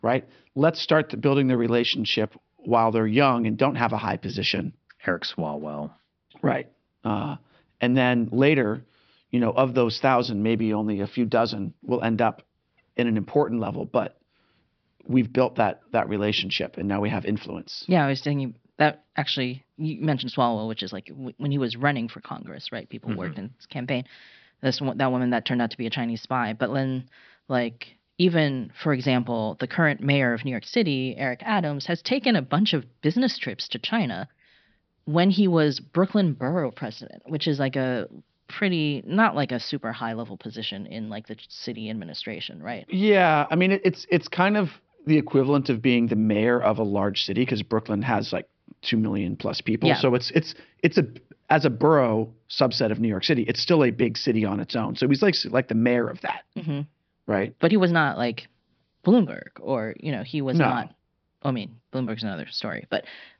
right? Let's start building the relationship while they're young and don't have a high position. Eric Swalwell. Right, uh, and then later, you know, of those thousand, maybe only a few dozen will end up in an important level, but we've built that that relationship and now we have influence. Yeah, I was thinking. That actually you mentioned Swalwell, which is like when he was running for Congress, right? People worked mm-hmm. in his campaign. This that woman that turned out to be a Chinese spy. But then, like even for example, the current mayor of New York City, Eric Adams, has taken a bunch of business trips to China when he was Brooklyn Borough President, which is like a pretty not like a super high level position in like the city administration, right? Yeah, I mean it's it's kind of the equivalent of being the mayor of a large city because Brooklyn has like. Two million plus people. Yeah. So it's, it's, it's a, as a borough subset of New York City, it's still a big city on its own. So he's like, like the mayor of that. Mm-hmm. Right. But he was not like Bloomberg or, you know, he was no. not, well, I mean, Bloomberg's another story. But